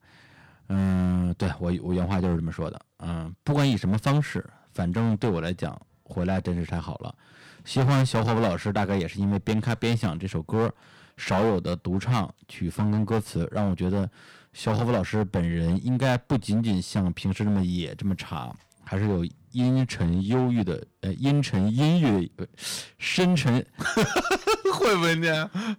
、对我我原话就是这么说的。嗯，不管以什么方式，反正对我来讲。回来真是太好了。喜欢小火火老师，大概也是因为边看边想这首歌少有的独唱曲风跟歌词，让我觉得小火火老师本人应该不仅仅像平时这么野这么茶还是有阴沉忧郁的呃阴沉阴郁的深沉，会不会呢